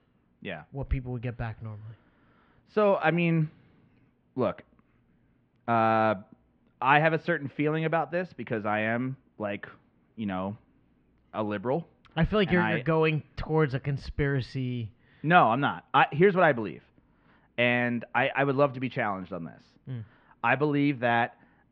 yeah what people would get back normally so I mean, look, uh, I have a certain feeling about this because I am like. You know, a liberal. I feel like you're, I, you're going towards a conspiracy. No, I'm not. I, here's what I believe. And I, I would love to be challenged on this. Mm. I believe that